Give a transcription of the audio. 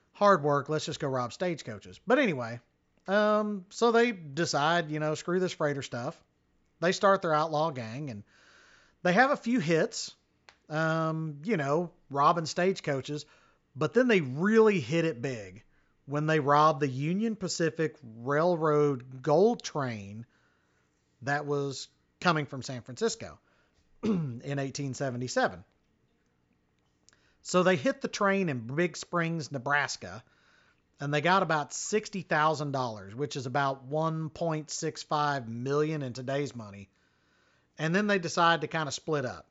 hard work. Let's just go rob stagecoaches. But anyway, um, so they decide, you know, screw this freighter stuff. They start their outlaw gang and they have a few hits, um, you know, robbing stagecoaches. But then they really hit it big when they robbed the Union Pacific Railroad gold train that was coming from San Francisco in 1877. So they hit the train in Big Springs, Nebraska, and they got about $60,000, which is about 1.65 million in today's money. And then they decide to kind of split up.